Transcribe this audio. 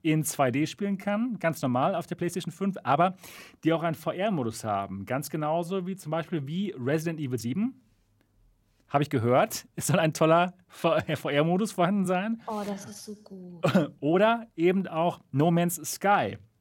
in 2D spielen kann, ganz normal auf der PlayStation 5, aber die auch einen VR-Modus haben. Ganz genauso wie zum Beispiel wie Resident Evil 7. Habe ich gehört, es soll ein toller VR-Modus vorhanden sein. Oh, das ist so gut. Oder eben auch No Man's Sky.